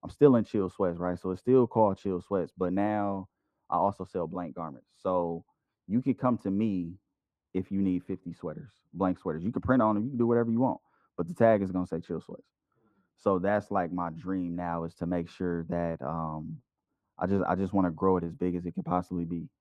I'm still in chill sweats, right? So it's still called chill sweats, but now I also sell blank garments. So you could come to me if you need 50 sweaters, blank sweaters. You can print on them, you can do whatever you want, but the tag is going to say chill sweats. So that's like my dream now is to make sure that um, I just, I just want to grow it as big as it can possibly be,